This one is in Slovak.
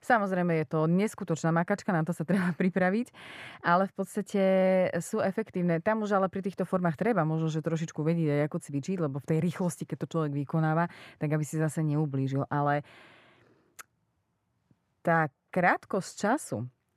Samozrejme je to neskutočná makačka, na to sa treba pripraviť. Ale v podstate sú efektívne. Tam už ale pri týchto formách treba možno, že trošičku vedieť aj ako cvičiť, lebo v tej rýchlosti, keď to človek vykonáva, tak aby si zase neublížil. Ale tak krátkosť času,